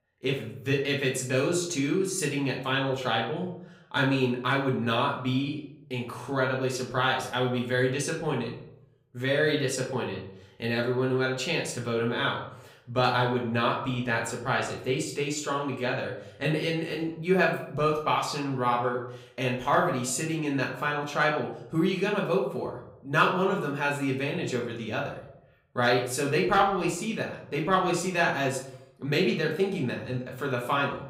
if th- if it's those two sitting at final tribal i mean i would not be incredibly surprised i would be very disappointed very disappointed in everyone who had a chance to vote him out. But I would not be that surprised if they stay strong together. And and, and you have both Boston, Robert, and Parvati sitting in that final tribal. Who are you going to vote for? Not one of them has the advantage over the other, right? So they probably see that. They probably see that as maybe they're thinking that for the final.